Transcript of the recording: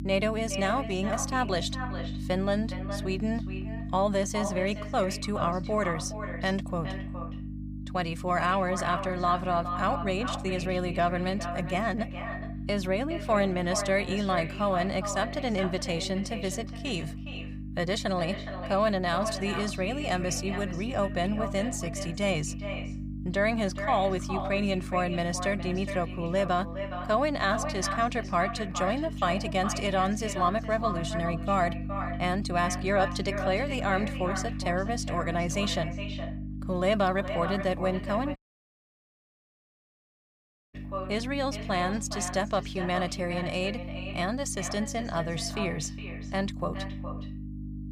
NATO is now being established. Finland, Sweden, all this is very close to our borders. Twenty four hours after Lavrov outraged the Israeli government again, Israeli Foreign Minister Eli Cohen accepted an invitation to visit Kyiv. Additionally, Cohen announced the Israeli embassy would reopen within 60 days. During his call with Ukrainian Foreign Minister Dmytro Kuleba, Cohen asked his counterpart to join the fight against Iran's Islamic Revolutionary Guard and to ask Europe to declare the armed force a terrorist organization. Kuleba reported that when Cohen quote, Israel's plans to step up humanitarian aid and assistance in other spheres." End quote.